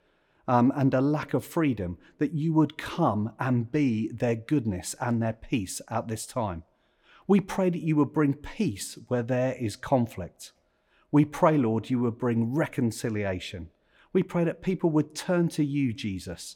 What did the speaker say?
and a lack of freedom, that you would come and be their goodness and their peace at this time. We pray that you would bring peace where there is conflict. We pray, Lord, you would bring reconciliation. We pray that people would turn to you, Jesus,